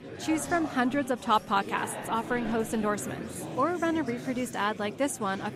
Choose from hundreds of top podcasts offering host endorsements, or run a reproduced ad like this one